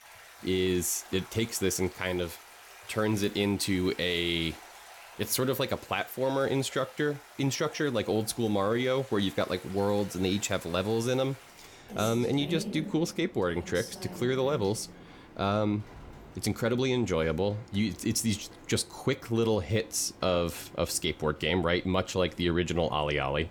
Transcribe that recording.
is it takes this and kind of turns it into a. It's sort of like a platformer instructor, instructor like old school Mario, where you've got like worlds and they each have levels in them, um, and you just do cool skateboarding tricks to clear the levels. Um, it's incredibly enjoyable. You, it's, it's these just quick little hits of, of skateboard game, right? Much like the original Ali Alley.